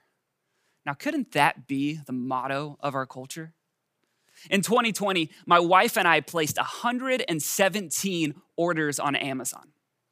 Now, couldn't that be the motto of our culture? In 2020, my wife and I placed 117 orders on Amazon.